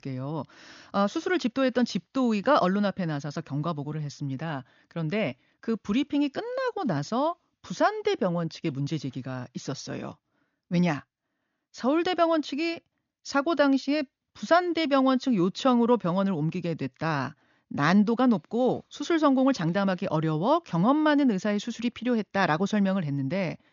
아, 수술을 집도했던 집도의가 언론 앞에 나서서 경과 보고를 했습니다. 그런데 그 브리핑이 끝나고 나서 부산대병원 측에 문제 제기가 있었어요. 왜냐 서울대병원 측이 사고 당시에 부산대병원 측 요청으로 병원을 옮기게 됐다. 난도가 높고 수술 성공을 장담하기 어려워 경험 많은 의사의 수술이 필요했다라고 설명을 했는데